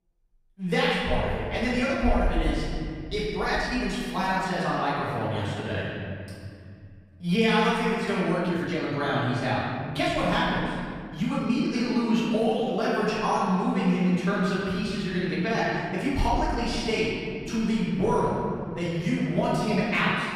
that's part of it. And then the other part of it is if Brad Stevens flat out says on a microphone yesterday, yeah, I don't think it's going to work here for Jalen Brown. He's out. Guess what happens? You immediately lose all leverage on moving him in terms of pieces you're going to get back. If you publicly state to the world, that you want him out